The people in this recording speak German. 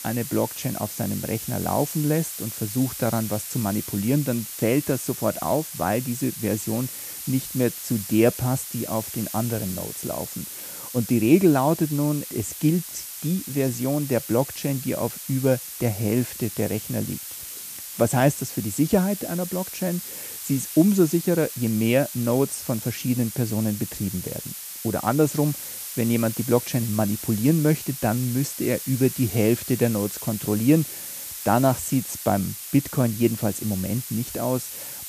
eine Blockchain auf seinem Rechner laufen lässt und versucht daran was zu manipulieren, dann fällt das sofort auf, weil diese Version nicht mehr zu der passt, die auf den anderen Nodes laufen. Und die Regel lautet nun, es gilt die Version der Blockchain, die auf über der Hälfte der Rechner liegt. Was heißt das für die Sicherheit einer Blockchain? Sie ist umso sicherer, je mehr Nodes von verschiedenen Personen betrieben werden. Oder andersrum, wenn jemand die Blockchain manipulieren möchte, dann müsste er über die Hälfte der Nodes kontrollieren. Danach sieht es beim Bitcoin jedenfalls im Moment nicht aus.